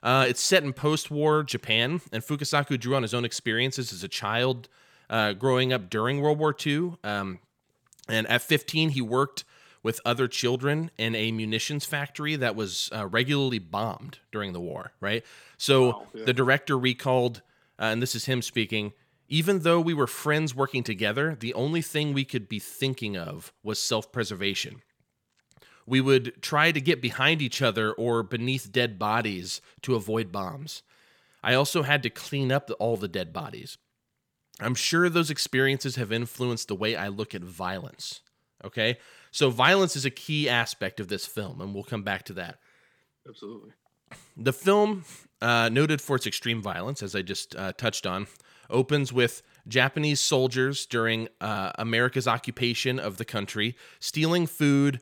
Uh, it's set in post war Japan, and Fukusaku drew on his own experiences as a child uh, growing up during World War II. Um, and at 15, he worked with other children in a munitions factory that was uh, regularly bombed during the war, right? So, wow. yeah. the director recalled, uh, and this is him speaking. Even though we were friends working together, the only thing we could be thinking of was self preservation. We would try to get behind each other or beneath dead bodies to avoid bombs. I also had to clean up all the dead bodies. I'm sure those experiences have influenced the way I look at violence. Okay? So, violence is a key aspect of this film, and we'll come back to that. Absolutely. The film, uh, noted for its extreme violence, as I just uh, touched on, opens with Japanese soldiers during uh, America's occupation of the country, stealing food